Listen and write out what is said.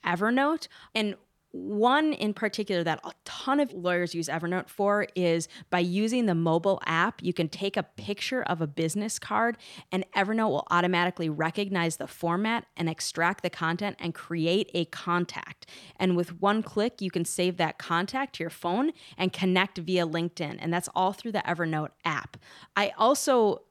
Evernote. And one in particular that a ton of lawyers use Evernote for is by using the mobile app, you can take a picture of a business card and Evernote will automatically recognize the format and extract the content and create a contact. And with one click, you can save that contact to your phone and connect via LinkedIn. And that's all through the Evernote app. I also